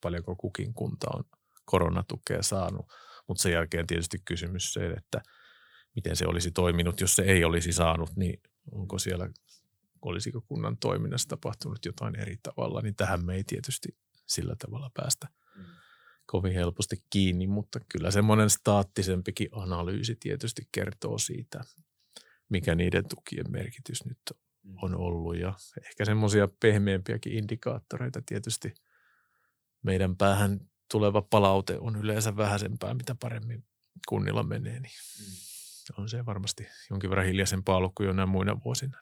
paljonko kukin kunta on koronatukea saanut, mutta sen jälkeen tietysti kysymys se, että miten se olisi toiminut. Jos se ei olisi saanut, niin onko siellä, olisiko kunnan toiminnassa tapahtunut jotain eri tavalla, niin tähän me ei tietysti sillä tavalla päästä kovin helposti kiinni, mutta kyllä semmoinen staattisempikin analyysi tietysti kertoo siitä, mikä niiden tukien merkitys nyt on ollut, ja ehkä semmoisia pehmeämpiäkin indikaattoreita tietysti meidän päähän tuleva palaute on yleensä vähäisempää, mitä paremmin kunnilla menee, niin mm. on se varmasti jonkin verran hiljaisempaa ollut kuin jo näin muina vuosina.